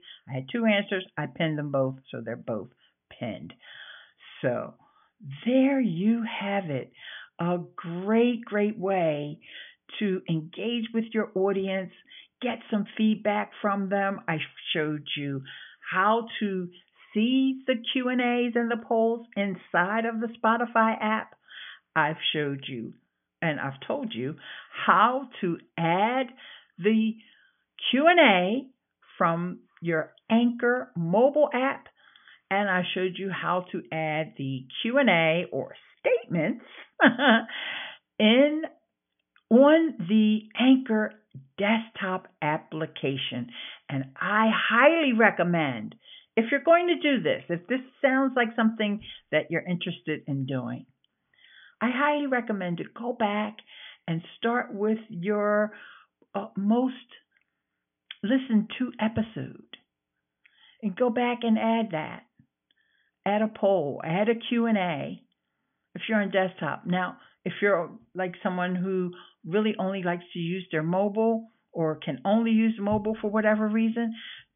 i had two answers i pinned them both so they're both pinned so there you have it—a great, great way to engage with your audience, get some feedback from them. I showed you how to see the Q and A's and the polls inside of the Spotify app. I've showed you, and I've told you how to add the Q and A from your Anchor mobile app. And I showed you how to add the Q and A or statements in on the Anchor desktop application. And I highly recommend if you're going to do this, if this sounds like something that you're interested in doing, I highly recommend to go back and start with your uh, most listened to episode and go back and add that add a poll, add a Q&A. If you're on desktop. Now, if you're like someone who really only likes to use their mobile or can only use mobile for whatever reason,